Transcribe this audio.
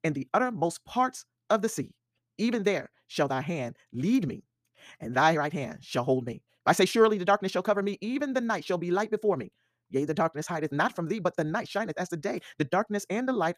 in the uttermost parts of the sea, even there shall thy hand lead me, and thy right hand shall hold me. If I say, Surely the darkness shall cover me, even the night shall be light before me. Yea, the darkness hideth not from thee, but the night shineth as the day. The darkness and the light